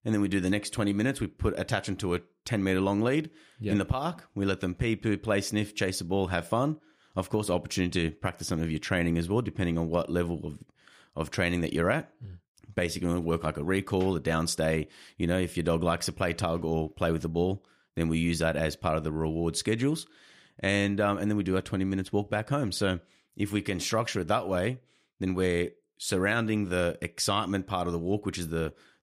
And then we do the next 20 minutes. We put attachment to a 10 meter long lead yeah. in the park. We let them pee, poo, play, sniff, chase a ball, have fun. Of course, opportunity to practice some of your training as well, depending on what level of of training that you're at. Mm. Basically, we work like a recall, a downstay. You know, if your dog likes to play tug or play with the ball, then we use that as part of the reward schedules, and um and then we do a twenty minutes walk back home. So, if we can structure it that way, then we're surrounding the excitement part of the walk, which is the